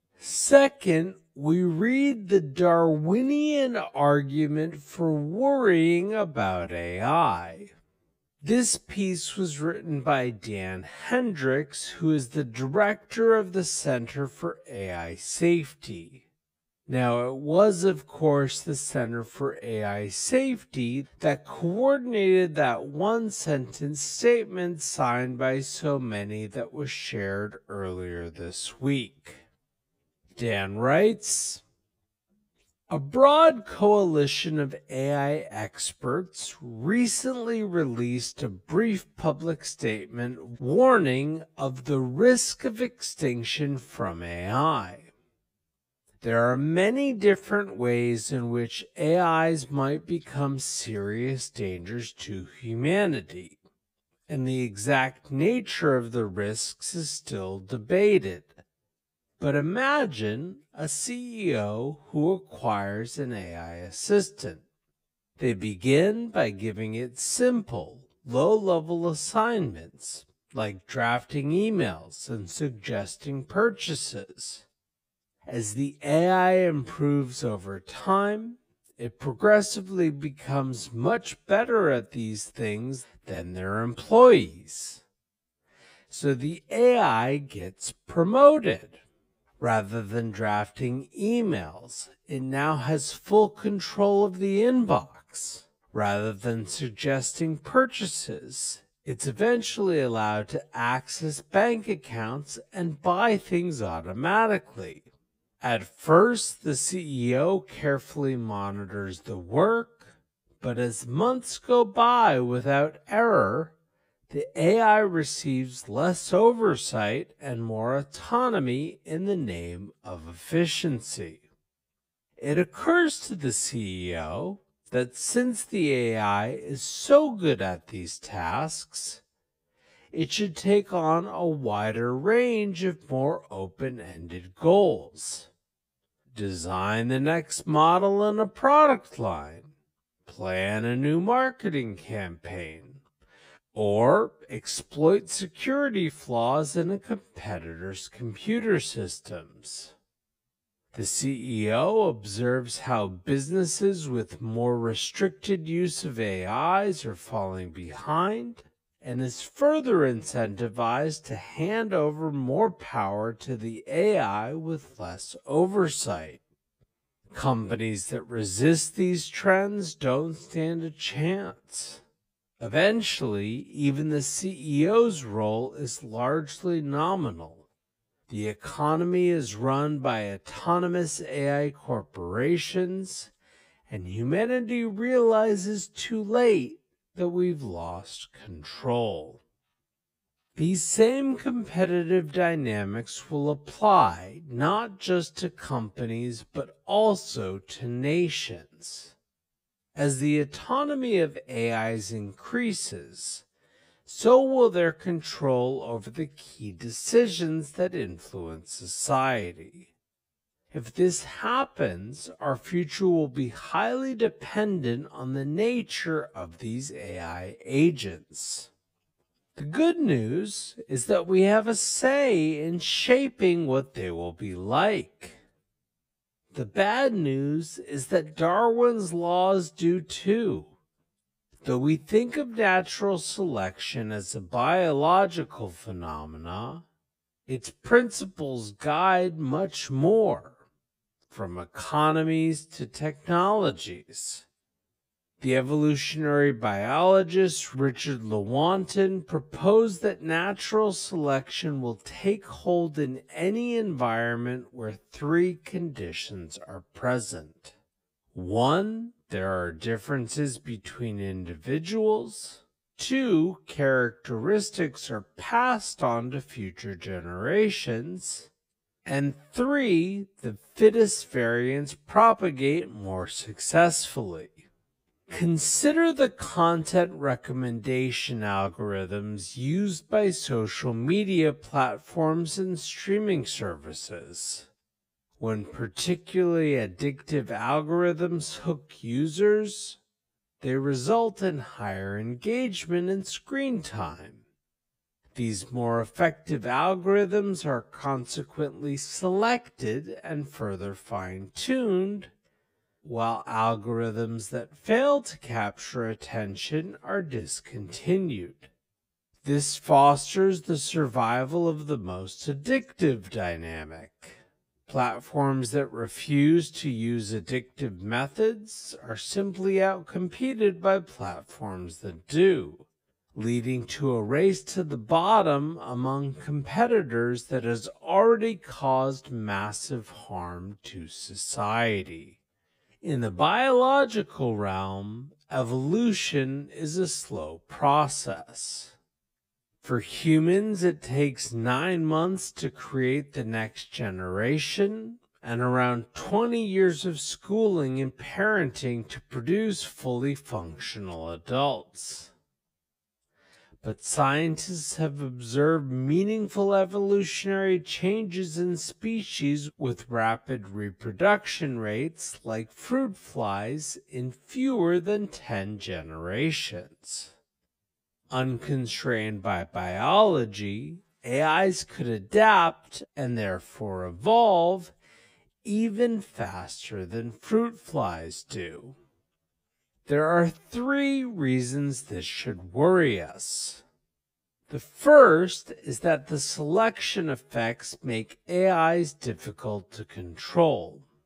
Second, we read the Darwinian argument for worrying about AI. This piece was written by Dan Hendricks, who is the director of the Center for AI Safety. Now, it was, of course, the Center for AI Safety that coordinated that one sentence statement signed by so many that was shared earlier this week. Dan writes A broad coalition of AI experts recently released a brief public statement warning of the risk of extinction from AI. There are many different ways in which AIs might become serious dangers to humanity, and the exact nature of the risks is still debated. But imagine a CEO who acquires an AI assistant. They begin by giving it simple, low level assignments, like drafting emails and suggesting purchases. As the AI improves over time, it progressively becomes much better at these things than their employees. So the AI gets promoted. Rather than drafting emails, it now has full control of the inbox. Rather than suggesting purchases, it's eventually allowed to access bank accounts and buy things automatically. At first, the CEO carefully monitors the work, but as months go by without error, the AI receives less oversight and more autonomy in the name of efficiency. It occurs to the CEO that since the AI is so good at these tasks, it should take on a wider range of more open ended goals design the next model in a product line, plan a new marketing campaign, or exploit security flaws in a competitor's computer systems. The CEO observes how businesses with more restricted use of AIs are falling behind and is further incentivized to hand over more power to the AI with less oversight. Companies that resist these trends don't stand a chance. Eventually, even the CEO's role is largely nominal. The economy is run by autonomous AI corporations, and humanity realizes too late that we've lost control. These same competitive dynamics will apply not just to companies, but also to nations. As the autonomy of AIs increases, so will their control over the key decisions that influence society. If this happens, our future will be highly dependent on the nature of these AI agents. The good news is that we have a say in shaping what they will be like. The bad news is that Darwin's laws do too. Though we think of natural selection as a biological phenomena, its principles guide much more, from economies to technologies. The evolutionary biologist Richard Lewontin proposed that natural selection will take hold in any environment where three conditions are present: 1, there are differences between individuals; 2, characteristics are passed on to future generations; and 3, the fittest variants propagate more successfully. Consider the content recommendation algorithms used by social media platforms and streaming services. When particularly addictive algorithms hook users, they result in higher engagement and screen time. These more effective algorithms are consequently selected and further fine tuned, while algorithms that fail to capture attention are discontinued. This fosters the survival of the most addictive dynamic. Platforms that refuse to use addictive methods are simply outcompeted by platforms that do, leading to a race to the bottom among competitors that has already caused massive harm to society. In the biological realm, evolution is a slow process. For humans, it takes nine months to create the next generation, and around 20 years of schooling and parenting to produce fully functional adults. But scientists have observed meaningful evolutionary changes in species with rapid reproduction rates, like fruit flies, in fewer than 10 generations. Unconstrained by biology, AIs could adapt, and therefore evolve, even faster than fruit flies do. There are three reasons this should worry us. The first is that the selection effects make AIs difficult to control.